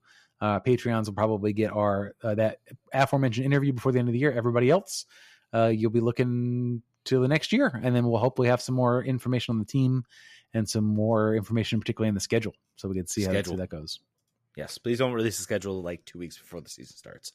Uh, Patreons will probably get our, uh, that aforementioned interview before the end of the year. Everybody else, uh, you'll be looking to the next year. And then we'll hopefully have some more information on the team and some more information, particularly in the schedule. So we can see how that, how that goes. Yes. Please don't release the schedule like two weeks before the season starts.